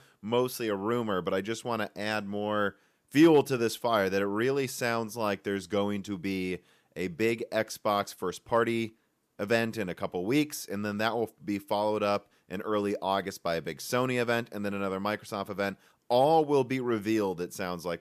mostly a rumor, but I just want to add more fuel to this fire that it really sounds like there's going to be a big Xbox first party event in a couple weeks, and then that will be followed up in early August by a big Sony event and then another Microsoft event. All will be revealed, it sounds